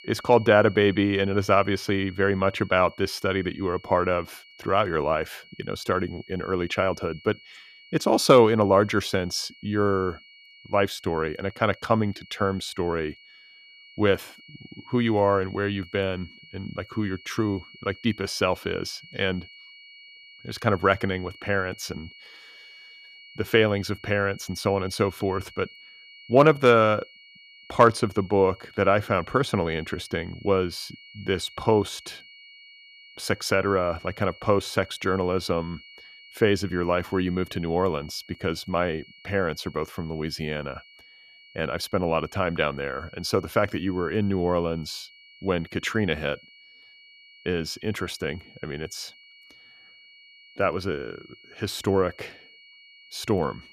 is called data Baby and it is obviously very much about this study that you were a part of throughout your life you know starting in early childhood but it's also in a larger sense your life story and a kind of coming to term story with who you are and where you've been and like who your true, like deepest self is. And there's kind of reckoning with parents and the failings of parents and so on and so forth. But one of the parts of the book that I found personally interesting was this post sex cetera, like kind of post sex journalism phase of your life where you moved to New Orleans because my parents are both from Louisiana and I've spent a lot of time down there. And so the fact that you were in New Orleans when katrina hit is interesting i mean it's that was a historic storm